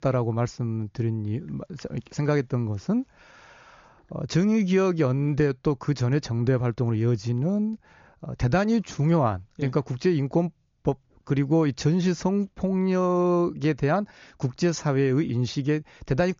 말씀드린 생각했던 것은 어~ 의기억 연대 또 그전에 정도의 활동으로 이어지는 어, 대단히 중요한 그러니까 네. 국제 인권 그리고 전시성 폭력에 대한 국제 사회의 인식에 대단히